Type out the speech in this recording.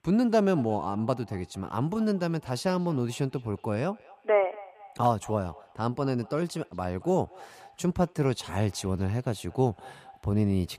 붙는다면 뭐, 안 봐도 되겠지만, 안 붙는다면 다시 한번 오디션 또볼 거예요? 네. 아, 좋아요. 다음번에는 떨지 말고 춤 파트로 잘 지원을 해 가지고 본인이